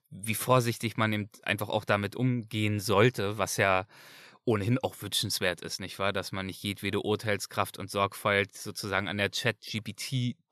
Wie vorsichtig man eben einfach auch damit umgehen sollte, was ja Ohnehin auch wünschenswert ist, nicht wahr? Dass man nicht jedwede Urteilskraft und Sorgfalt sozusagen an der chat